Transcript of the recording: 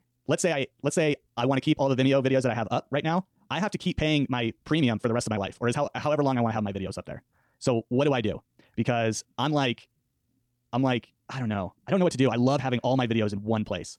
Let's say I let's say I want to keep all the Vimeo videos that I have up right now. I have to keep paying my premium for the rest of my life or as how however long I want to have my videos up there. So, what do I do? Because I'm like I'm like I don't know. I don't know what to do. I love having all my videos in one place,